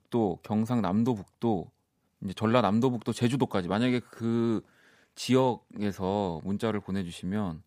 경상 남도 북도 이제 전라 남도 북도 제주도까지 만약에 그 지역에서 문자를 보내 주시면